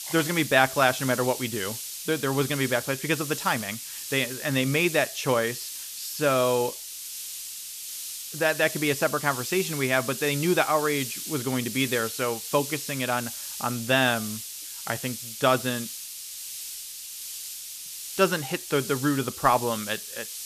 there's gonna be backlash no matter what we do. There, there was gonna be backlash because of the timing. They and they made that choice. So that that could be a separate conversation we have. But they knew the outrage was going to be there. So focusing it on on them, I think doesn't doesn't hit the the root of the problem. at, at